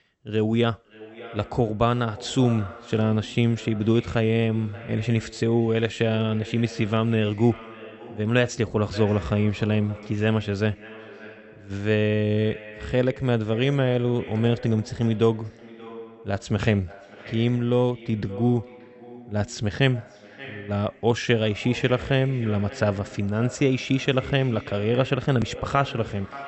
ראויה לקורבן העצום של האנשים שאיבדו את חייהם, אלה שנפצעו, אלה שהאנשים מסביבם נהרגו, והם לא יצליחו לחזור לחיים שלהם, כי זה מה שזה. וחלק מהדברים האלו אומר שאתם גם צריכים לדאוג לעצמכם. כי אם לא תדאגו לעצמכם, לאושר האישי שלכם, למצב הפיננסי האישי שלכם, לקריירה שלכם, למשפחה שלכם,